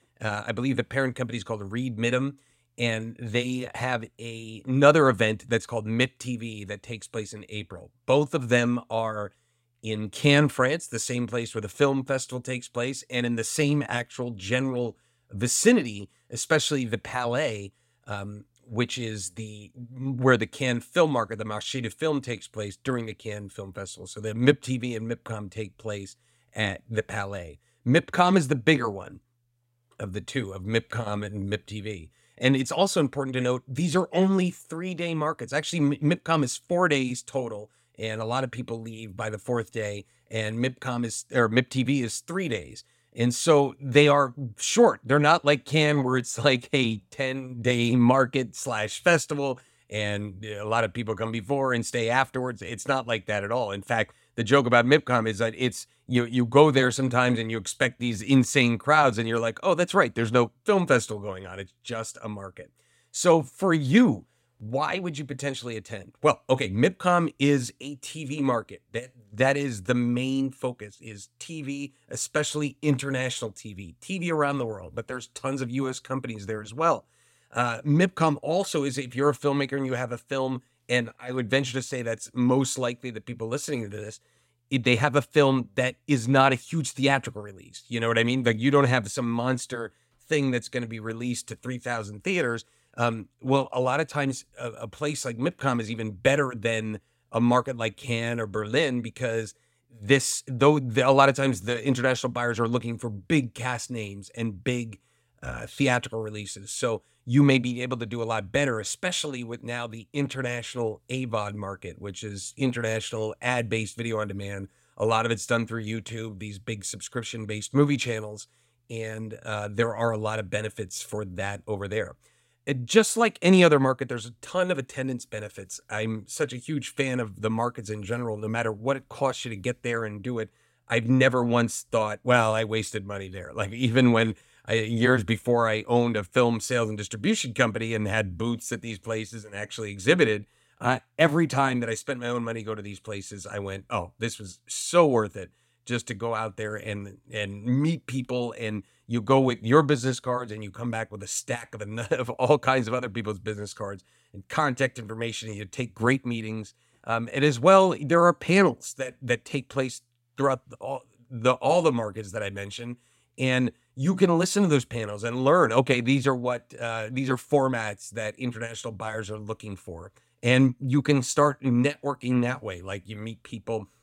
Uh, I believe the parent company is called Reed Midem, and they have a, another event that's called MIP TV that takes place in April. Both of them are. In Cannes, France, the same place where the film festival takes place, and in the same actual general vicinity, especially the Palais, um, which is the where the Cannes Film Market, the marché du film, takes place during the Cannes Film Festival. So the MIP TV and MIPCOM take place at the Palais. MIPCOM is the bigger one of the two, of MIPCOM and MIPTV. And it's also important to note these are only three-day markets. Actually, MIPCOM is four days total and a lot of people leave by the fourth day and mipcom is or mip tv is three days and so they are short they're not like cannes where it's like a 10 day market slash festival and a lot of people come before and stay afterwards it's not like that at all in fact the joke about mipcom is that it's you, you go there sometimes and you expect these insane crowds and you're like oh that's right there's no film festival going on it's just a market so for you why would you potentially attend? Well, okay, MIPCOM is a TV market. that That is the main focus is TV, especially international TV, TV around the world. But there's tons of U.S. companies there as well. Uh, MIPCOM also is if you're a filmmaker and you have a film, and I would venture to say that's most likely that people listening to this, they have a film that is not a huge theatrical release. You know what I mean? Like you don't have some monster thing that's going to be released to three thousand theaters. Um, well, a lot of times, a, a place like MIPCOM is even better than a market like Cannes or Berlin because this, though, the, a lot of times the international buyers are looking for big cast names and big uh, theatrical releases. So you may be able to do a lot better, especially with now the international AVOD market, which is international ad-based video on demand. A lot of it's done through YouTube, these big subscription-based movie channels, and uh, there are a lot of benefits for that over there. It, just like any other market there's a ton of attendance benefits i'm such a huge fan of the markets in general no matter what it costs you to get there and do it i've never once thought well i wasted money there like even when I, years before i owned a film sales and distribution company and had booths at these places and actually exhibited uh, every time that i spent my own money to go to these places i went oh this was so worth it just to go out there and and meet people and you go with your business cards and you come back with a stack of a, of all kinds of other people's business cards and contact information and you take great meetings um, and as well there are panels that that take place throughout the, all the all the markets that I mentioned and you can listen to those panels and learn okay these are what uh, these are formats that international buyers are looking for and you can start networking that way like you meet people